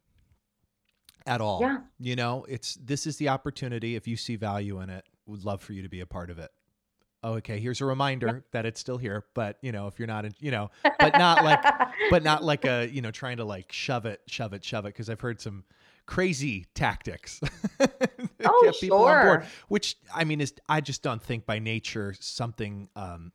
at all. Yeah. You know, it's this is the opportunity if you see value in it, would love for you to be a part of it. Oh, okay, here's a reminder yeah. that it's still here, but you know, if you're not in, you know, but not like but not like a, you know, trying to like shove it shove it shove it because I've heard some Crazy tactics oh, sure. on board, which I mean is I just don't think by nature something um,